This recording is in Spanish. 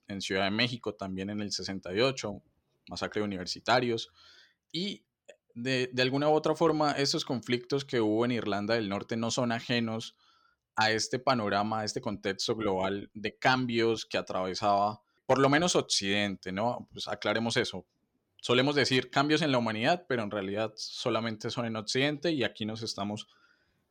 en Ciudad de México también en el 68, masacre de universitarios y. De, de alguna u otra forma, esos conflictos que hubo en Irlanda del Norte no son ajenos a este panorama, a este contexto global de cambios que atravesaba, por lo menos Occidente, ¿no? Pues aclaremos eso. Solemos decir cambios en la humanidad, pero en realidad solamente son en Occidente y aquí nos estamos